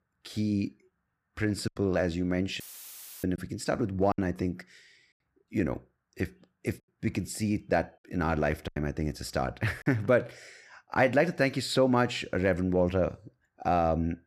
key principle, as you mentioned seven, if we can start with one, I think, you know, if, if we can see that in our lifetime, I think it's a start. but I'd like to thank you so much, Reverend Walter. Um,